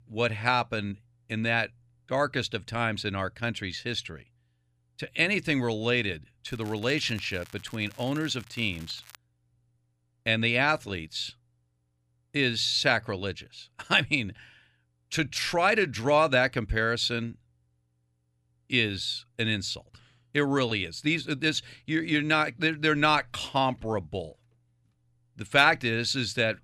what happened in that darkest of times in our country's history to anything related to the relationship between owners of teams and the athletes is sacrilegious. I mean, to try to draw that comparison is an insult. It really is. These, this, you're not, they're not comparable. The fact is, is that